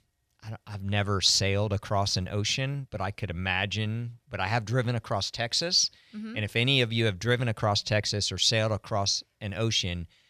I don't, I've never sailed across an ocean, but I could imagine, but I have driven across Texas. Mm-hmm. And if any of you have driven across Texas or sailed across an ocean,